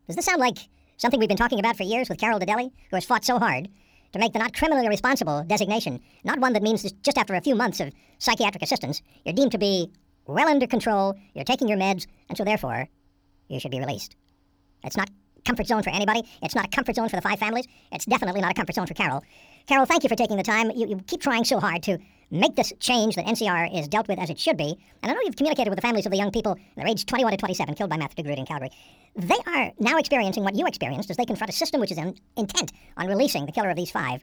Does this sound like something we've been talking about for years with Carol Dedelli, who has fought so hard to make the not criminally responsible designation? not one that means just after a few months of psychiatric assistance you're deemed to be well under control you're taking your meds and so therefore you should be released it's not comfort zone for anybody it's not a comfort zone for the five families it's definitely not a comfort zone for carol carol thank you for taking the time you you keep trying so hard to make this change that ncr is dealt with as it should be and I know you've communicated with the families of the young people, they're aged 21 to 27 killed by Matthew DeGroote in Calgary. They are now experiencing what you experienced as they confront a system which is intent on releasing the killer of these five,